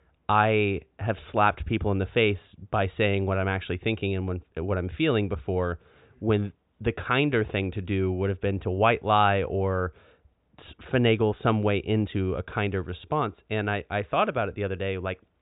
I have slapped people in the face by saying what I'm actually thinking and when, what I'm feeling before when the kinder thing to do would have been to white lie or finagle some way into a kinder response. And I, I thought about it the other day, like,